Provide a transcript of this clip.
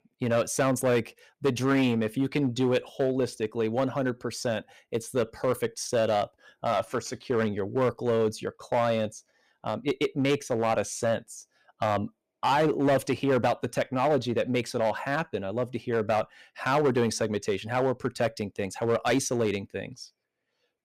You know, it sounds like the dream. If you can do it holistically, one hundred percent, it's the perfect setup uh, for securing your workloads, your clients. Um, it, it makes a lot of sense. Um, i love to hear about the technology that makes it all happen i love to hear about how we're doing segmentation how we're protecting things how we're isolating things